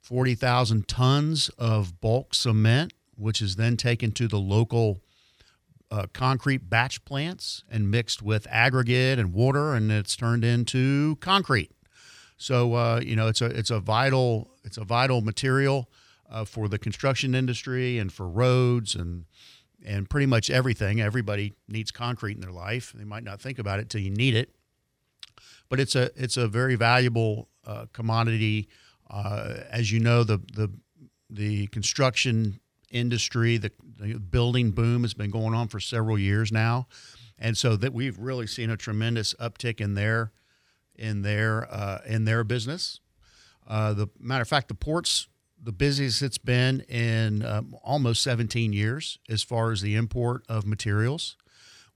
40,000 tons of bulk cement, which is then taken to the local uh, concrete batch plants and mixed with aggregate and water, and it's turned into concrete. So, uh, you know, it's a, it's a, vital, it's a vital material uh, for the construction industry and for roads and, and pretty much everything. Everybody needs concrete in their life. They might not think about it until you need it, but it's a, it's a very valuable uh, commodity. Uh, as you know, the, the, the construction industry, the, the building boom has been going on for several years now. And so that we've really seen a tremendous uptick in there in their uh in their business uh the matter of fact the port's the busiest it's been in um, almost 17 years as far as the import of materials